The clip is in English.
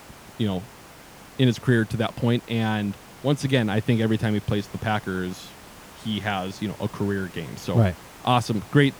You know. In his career to that point and once again i think every time he plays the packers he has you know a career game so right. awesome great